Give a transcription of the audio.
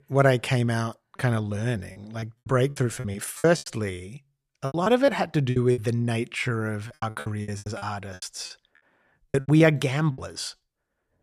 what i came out kind of learning like the breakthrough for me firstly a lot of it had to do with the nature of our careers as artists that we are gamblers